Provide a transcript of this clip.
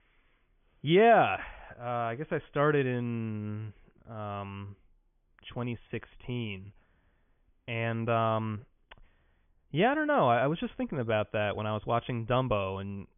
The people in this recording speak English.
yeah uh, i guess i started in um, 2016 and um, yeah i don't know I, I was just thinking about that when i was watching dumbo and